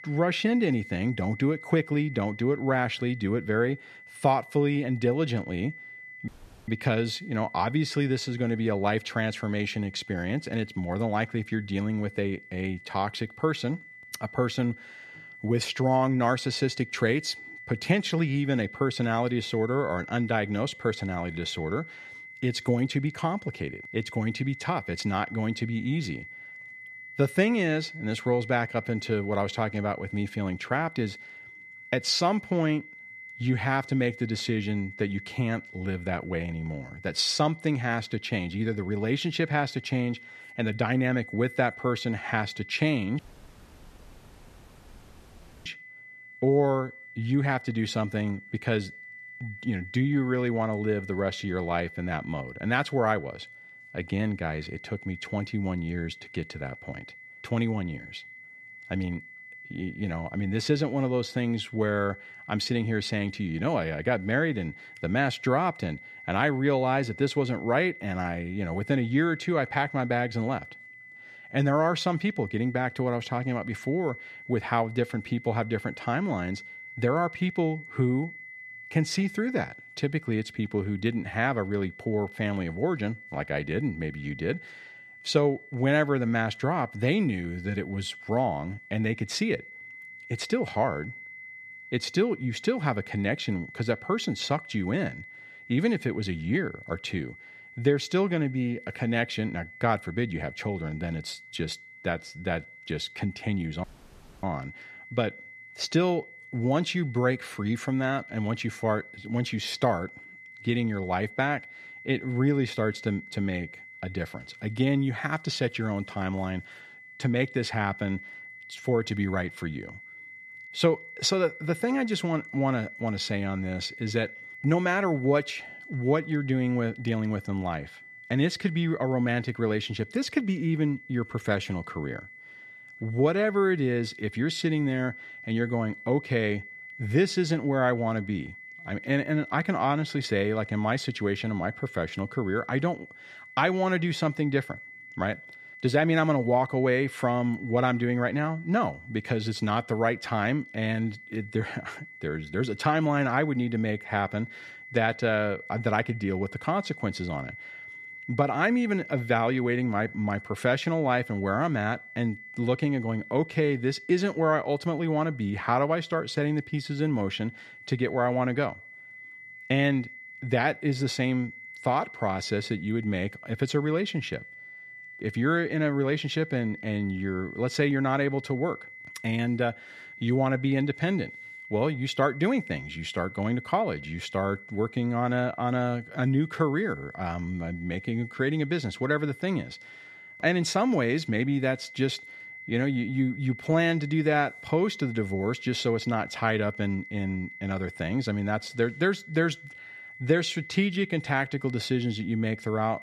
rush into anything, don't do it quickly, don't do it rashly, do it very thoughtfully and diligently because you know obviously this is going to be a life transformation experience and it's more than likely if you're dealing with a a toxic person a person with strong narcissistic traits potentially even a personality disorder or an undiagnosed personality disorder it's going to be complicated it's going to be tough it's not going to be easy the thing is and this rolls back up into what I was talking about with me feeling trapped is at some point you have to make the decision that you can't live that way anymore, that something has to change. Either the relationship has to change and the dynamic with that person has to change, or you have to do something because, you know, do you really want to live the rest of your life in that mode? And that's where I was. Again, guys, it took me 21 years to get to that point. 21 years. I mean, you know, I mean, this isn't one of those things where I'm sitting here saying to you, you know, I, I got married and the mask dropped and, and I realized that this wasn't right. And I, you know, within a year or two, I packed my bags and left. And there are some people, getting back to what I was talking about before with how different people have different timelines, there are people who can see through that. Typically, it's people who didn't have a really poor family of origin like I did, and maybe you did so whenever the mask dropped they knew that it was wrong and they could see it it's still hard it's still you still have a connection because that person sucked you in even if it was a year or two there's still going to be a connection now god forbid you have children then it's just that's that just continues on but still once you break free from that and once you, fart, once you start getting your life back it really starts to, to make Difference. Again, you have to set your own timeline to make this happen for it to be right for you. So so the, the thing I just want wanna to, wanna to say on this is that no matter what, you, what you're doing with dealing with in life, and this could be a romantic relationship, this could be even your professional career. Whatever it is, if you're sitting there and you're going, okay, this isn't where I want to be. I mean, and, and I can honestly say, like in my situation in my professional career, I don't. I want to do something different, right? Does that mean I'm going to walk away from what I'm doing right now? No, because it's not the right time, and it, there, there's there's a timeline I would need to make happen that uh, that I could deal with the consequences on it but i'm even evaluating my, my professional life and where i'm at and looking and going okay this isn't where i ultimately want to be how do i start setting the pieces in motion to get where i want to go and that is the same thought process that you would make if it's a relationship if you're in a relationship and and you're let's say you're not able to work and uh, you want to be independent well, you start doing things. You start going to college. You start working on a on a, a new career, um, making creating a business, whatever the thing is. And in some ways, maybe that's just you know you you, you plan to do that post of the divorce, just so it's not tied up in, in in other things. I mean, that's there there's there's there's strategic and tactical decisions that you make throughout